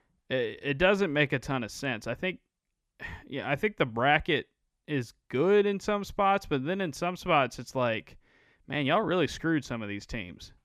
it, it doesn't make a ton of sense I think yeah, I think the bracket is good in some spots, but then in some spots, it's like, man, y'all really screwed some of these teams.